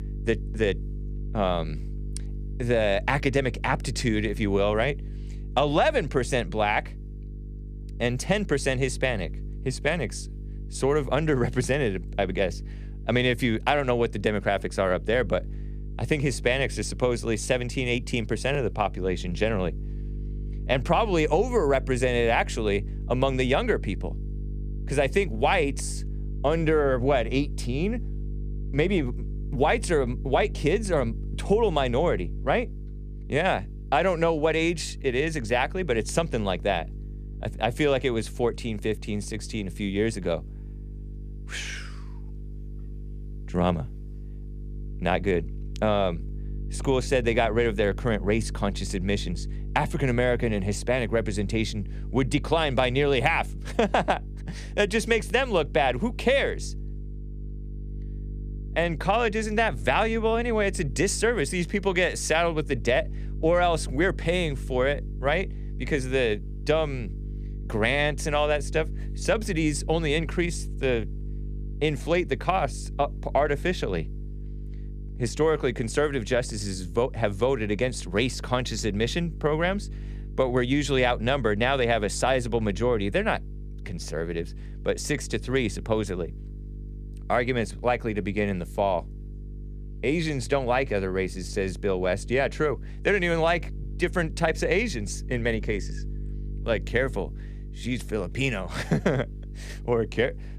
the. the um, the academic aptitude, if you will, right? 11% black and 10% Hispanic. Hispanics sort of underrepresented, I would guess. I mean, if you, I don't know what the demographics are up there, but I think Hispanics are supposedly 17, 18% of the population generally, and probably overrepresented actually among the younger people. Because I think whites under what, 18? Maybe. Whites are- um, white kids are a total minority, right? Yeah, I don't know what age it is exactly, but it's something like that. I, th- I feel like it was 14, 15, 16 a few years ago. Whew. Drama, not good. Um, school said they got rid of their current race-conscious admissions. African-American and Hispanic representation would decline by nearly half. That just makes them look bad. Who cares? and college isn't that valuable anyway it's a disservice these people get saddled with the debt or else we're paying for it right because of the dumb grants and all that stuff subsidies only increase the inflate the costs up artificially historically conservative justices vote, have voted against race conscious admission programs but we're usually outnumbered now they have a sizable majority they're not conservatives but 6 to 3 supposedly arguments likely to begin in the fall asians don't like other races says bill west yeah true they don't even like different types of asians in many cases like careful she's filipino or care